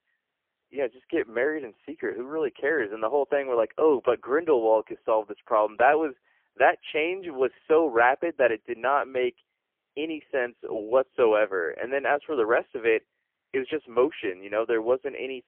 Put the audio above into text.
you know, just get married in secret. Who really cares? And the whole thing, we're like, oh, but Grindelwald could solve this problem. That was that change was so rapid that it did not make any sense whatsoever. And then as for the rest of it, it was just motion, you know, there wasn't